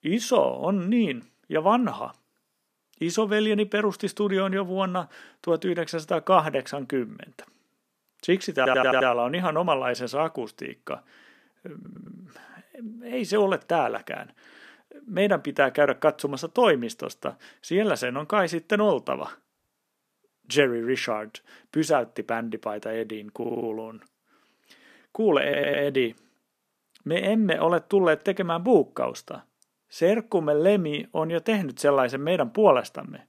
Iso on niin ja vanha. Iso veljeni perusti studioon jo vuonna 1980. Siksi täällä on ihan omanlaisensa akustiikka. Ei se ole täälläkään meidän pitää käydä katsomassa toimistosta. Siellä sen on kai sitten oltava. Jerry Richard pysäytti bändipaita Edin kulun. Kuule, Edi, me emme ole tulleet tekemään buukkausta. Serkkumme Lemi on jo tehnyt sellaisen meidän puolestamme.